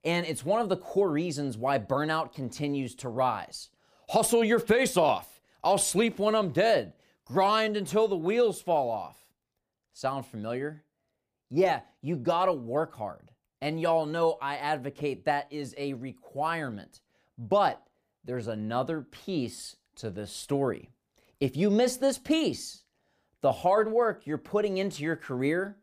and it's one of the core reasons why burnout continues to rise. Hustle your face off! I'll sleep when I'm dead! Grind until the wheels fall off! Sound familiar? Yeah, you gotta work hard. And y'all know I advocate that is a requirement. But there's another piece to this story. If you miss this piece, the hard work you're putting into your career